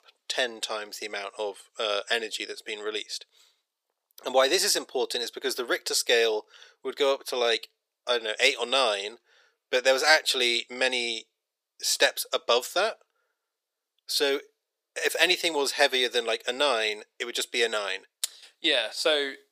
10 times the amount of uh, energy that's been released. And why this is important is because the Richter scale would go up to like, I don't know, eight or nine, but there was actually many. Steps above that. So, if anything was heavier than like a nine, it would just be a nine. Yeah. So,